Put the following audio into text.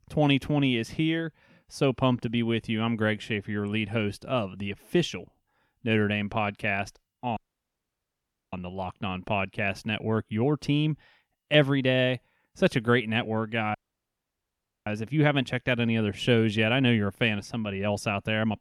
is here. So pumped to be with you. I'm Greg Schaefer, your lead host of the official Notre Dame podcast on the Locked On Podcast Network. Your team every day. Such a great network, guys. If you haven't checked out any other shows yet, I know you're a fan of somebody else out there. I'm a